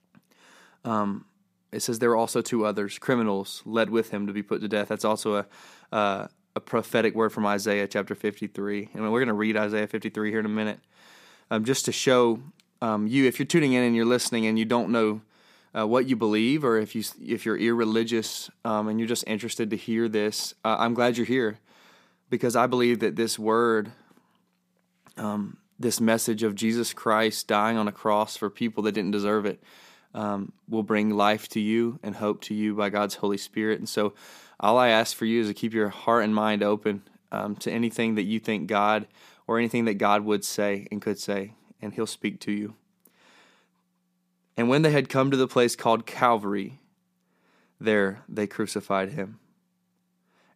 Um, it says, There were also two others, criminals, led with him to be put to death. That's also a, uh, a prophetic word from Isaiah chapter 53. And we're going to read Isaiah 53 here in a minute um, just to show. Um, you, if you're tuning in and you're listening, and you don't know uh, what you believe, or if you if you're irreligious um, and you're just interested to hear this, uh, I'm glad you're here because I believe that this word, um, this message of Jesus Christ dying on a cross for people that didn't deserve it, um, will bring life to you and hope to you by God's Holy Spirit. And so, all I ask for you is to keep your heart and mind open um, to anything that you think God or anything that God would say and could say. And he'll speak to you. And when they had come to the place called Calvary, there they crucified him